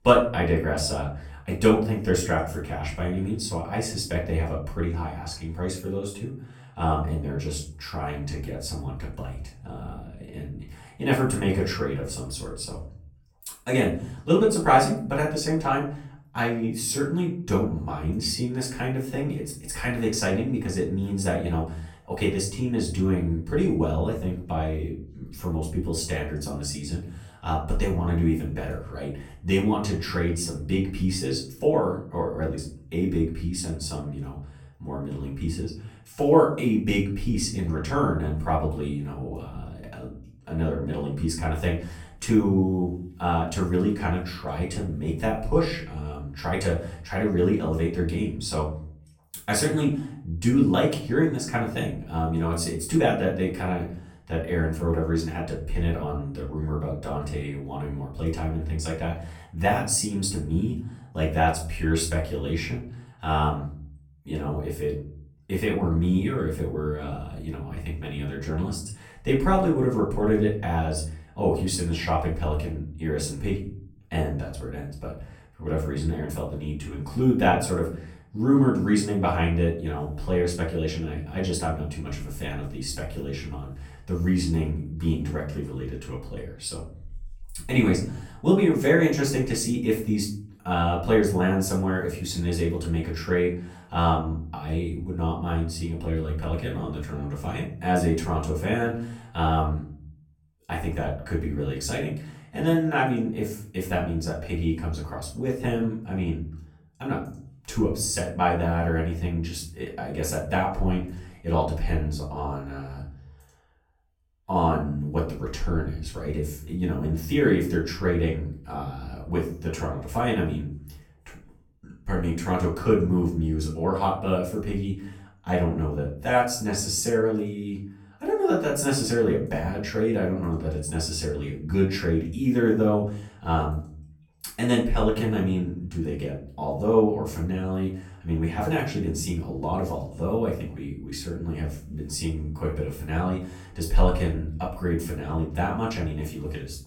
But I digress. Uh, I don't think they're strapped for cash by any means. So I suspect they have a pretty high asking price for those two. Um, and they're just trying to get someone to bite uh, in, in effort to make a trade of some sort. So again, a little bit surprising, but at the same time, I certainly don't mind seeing this kind of thing. It's it's kind of exciting because it means that you know, okay, this team is doing pretty well. I think by for most people's standards on the season, uh, but they want to do even better, right? They want to trade some big pieces for, or or at least a big piece and some you know more middling pieces for a big piece in return, and probably you know uh, another middling piece kind of thing to. Uh, to really kind of try to make that push, um, try to try to really elevate their game. So, I certainly do like hearing this kind of thing. Um, you know, it's it's too bad that they kind of that Aaron for whatever reason had to pin it on the rumor about Dante wanting more playtime and things like that. That seems to me like that's pure speculation. Um, you know, if it. If it were me or if it were, uh, you know, I think many other journalists, they probably would have reported it as, oh, Houston is shopping Pelican, Iris, and Piggy. And that's where it ends. But for whatever reason, Aaron felt the need to include that sort of rumored reasoning behind it, you know, player speculation. I, I just, I'm not too much of a fan of the speculation on the reasoning being directly related to a player. So, anyways, will be very interesting to see if these uh players land somewhere if Houston is able to make a trade um I would not mind seeing a player like Pelican on the Toronto defiant as a Toronto fan um I think that could be really exciting and then I mean if if that means that Piggy comes across with him I mean I'm not too upset by that or anything just I guess at that point it all depends on uh on what the return is right if you know in theory if they're trading uh with the Toronto defiant I mean t- pardon me Toronto could move Muse or hotba for piggy I don't know that that's necessarily I don't know that that's necessarily a bad trade I don't know that it's necessarily a good trade either though um and then pelican I mean do they get although or finale i mean we haven't actually been seeing a lot of although i think we we certainly have been seeing quite a bit of finale does pelican upgrade finale that much i mean if you look at his